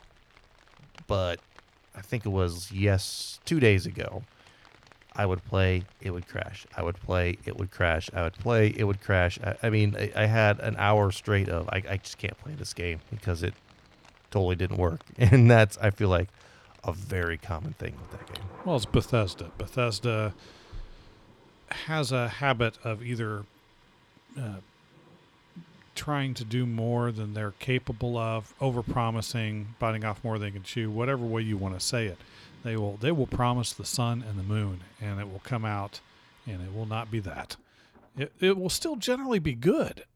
but I think it was, yes, two days ago. I would play, it would crash. I would play, it would crash. I would play, it would crash. I, I mean, I, I had an hour straight of, I, I just can't play this game because it totally didn't work. And that's, I feel like, a very common thing with that game. Well, it's Bethesda. Bethesda has a habit of either uh, trying to do more than they're capable of over promising biting off more than they can chew whatever way you want to say it they will, they will promise the sun and the moon and it will come out and it will not be that it, it will still generally be good